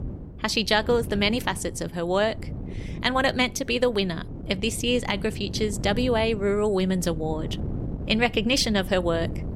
how she juggles the many facets of her work, and what it meant to be the winner of this year's AgriFutures WA Rural Women's Award in recognition of her work